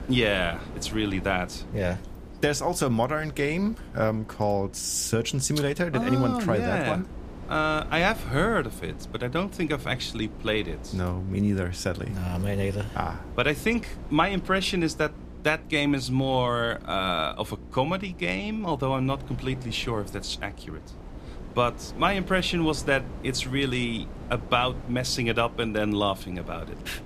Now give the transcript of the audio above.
Yeah, it's really that. Yeah. There's also a modern game um, called Search Simulator. Did oh, anyone try yeah. that one? Uh, I have heard of it, but I don't think I've actually played it. No, me neither, sadly. No, me neither. Ah. But I think my impression is that that game is more uh, of a comedy game, although I'm not completely sure if that's accurate. But my impression was that it's really about messing it up and then laughing about it.